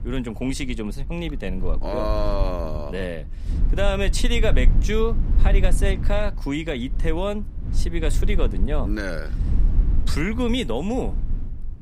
이런 좀 공식이 좀 성립이 되는 것 같고요. 아~ 네. 그 다음에 7위가 맥주, 8위가 셀카, 9위가 이태원, 10위가 술이거든요. 네. 불금이 너무,